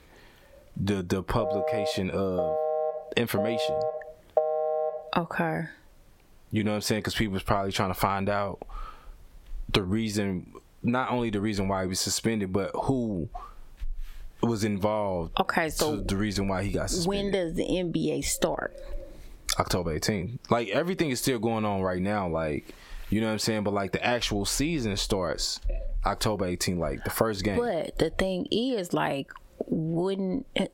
the The publication of information. Okay, you know what I'm saying because people's probably trying to find out the reason, not only the reason why he was suspended, but who was involved. Okay, so the reason why he got suspended. When does the NBA start? October 18th. Like everything is still going on right now. Like you know what I'm saying, but like the actual season starts October 18th. Like the first game. But the thing is, like.